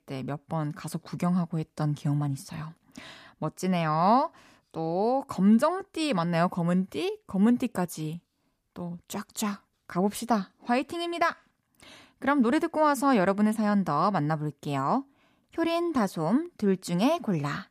가서 구경하고 했던 기억만 있어요. 멋지네요. 또 검정띠 맞나요? 검은띠? 검은띠까지 또 쫙쫙 가봅시다. 화이팅입니다! 그럼 노래 듣고 와서 여러분의 사연 더 만나볼게요. 효린, 다솜, 둘 중에 골라.